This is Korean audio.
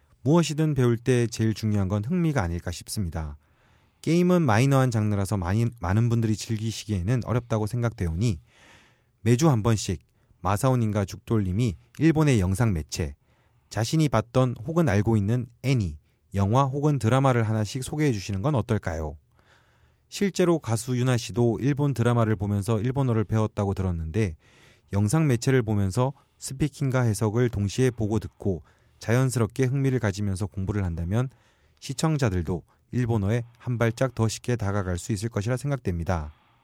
무엇이든 배울 때 제일 중요한 건 흥미가 아닐까 싶습니다. 게임은 마이너한 장르라서 많이, 많은 분들이 즐기시기에는 어렵다고 생각되오니 매주 한 번씩 마사오님과 죽돌님이 일본의 영상 매체, 자신이 봤던 혹은 알고 있는 애니, 영화 혹은 드라마를 하나씩 소개해 주시는 건 어떨까요? 실제로 가수 유나 씨도 일본 드라마를 보면서 일본어를 배웠다고 들었는데 영상 매체를 보면서 스피킹과 해석을 동시에 보고 듣고 자연스럽게 흥미를 가지면서 공부를 한다면 시청자들도 일본어에 한 발짝 더 쉽게 다가갈 수 있을 것이라 생각됩니다.